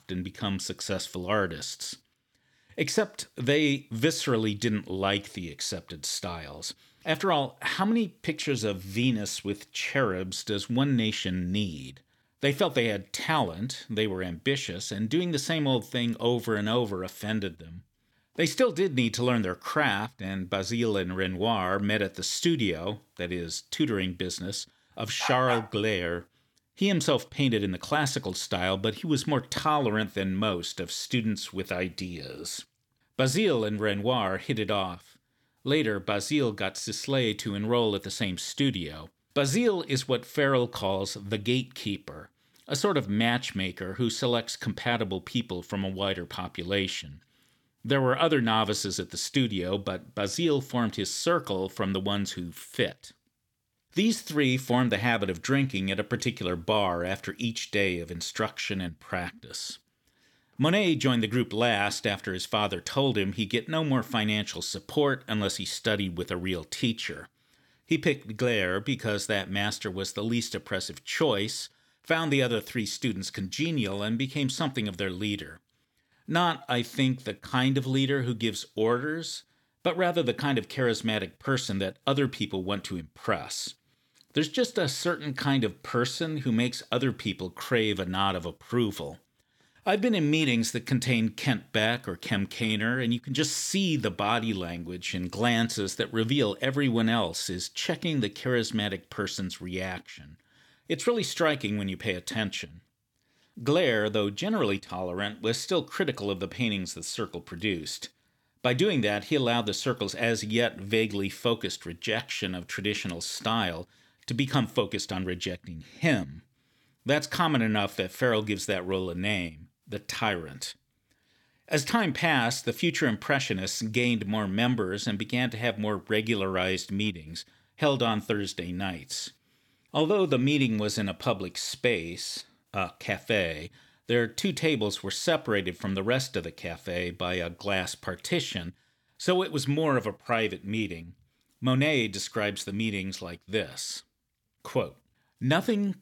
and become successful artists Except they viscerally didn't like the accepted styles. After all, how many pictures of Venus with cherubs does one nation need? They felt they had talent, they were ambitious, and doing the same old thing over and over offended them. They still did need to learn their craft, and Basile and Renoir met at the studio that is, tutoring business of Charles Glaire. He himself painted in the classical style but he was more tolerant than most of students with ideas. Bazille and Renoir hit it off. Later Bazille got Sisley to enroll at the same studio. Bazille is what Farrell calls the gatekeeper, a sort of matchmaker who selects compatible people from a wider population. There were other novices at the studio but Bazille formed his circle from the ones who fit these three formed the habit of drinking at a particular bar after each day of instruction and practice. monet joined the group last after his father told him he'd get no more financial support unless he studied with a real teacher. he picked glare because that master was the least oppressive choice, found the other three students congenial and became something of their leader. not, i think, the kind of leader who gives orders, but rather the kind of charismatic person that other people want to impress. There's just a certain kind of person who makes other people crave a nod of approval. I've been in meetings that contain Kent Beck or Kem Kaner, and you can just see the body language and glances that reveal everyone else is checking the charismatic person's reaction. It's really striking when you pay attention. Glare, though generally tolerant, was still critical of the paintings the Circle produced. By doing that, he allowed the Circle's as yet vaguely focused rejection of traditional style. To become focused on rejecting him. That's common enough that Farrell gives that role a name, the tyrant. As time passed, the Future Impressionists gained more members and began to have more regularized meetings, held on Thursday nights. Although the meeting was in a public space, a cafe, their two tables were separated from the rest of the cafe by a glass partition, so it was more of a private meeting. Monet describes the meetings like this. Quote Nothing